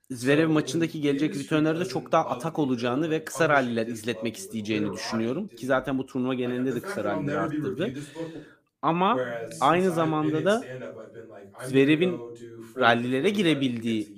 Zverev maçındaki gelecek ritüellerde çok daha atak olacağını ve kısa ralliler izletmek isteyeceğini düşünüyorum ki zaten bu turnuva geleninde de kısa rallileri arttırdı. Ama aynı zamanda da Zverev'in rallilere girebildiği,